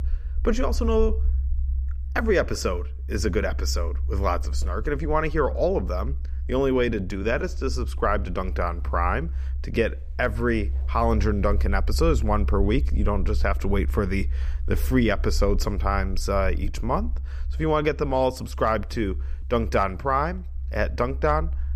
But you also know every episode is a good episode with lots of snark. And if you want to hear all of them, the only way to do that is to subscribe to Dunk Don Prime to get. Every Hollinger and Duncan episode is one per week. You don't just have to wait for the, the free episode sometimes uh, each month. So if you want to get them all, subscribe to Don Prime at